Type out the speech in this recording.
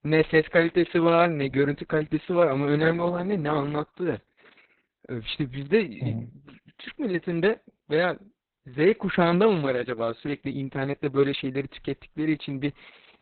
Ne ses kalitesi var ne görüntü kalitesi var. Ama önemli olan ne? Ne anlattığı. İşte bizde hmm. Türk milletinde veya Z kuşağında mı var acaba? Sürekli internetle böyle şeyleri tükettikleri için bir